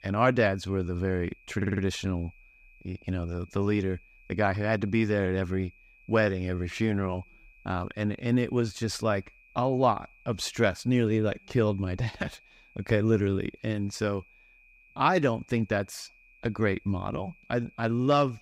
and our dads were the very traditional, you know, the the leader, the guy who had to be there at every wedding, every funeral, um, and and it was just like a lot of stress nearly like killed my dad okay literally and so i don't think that's a great model I, I love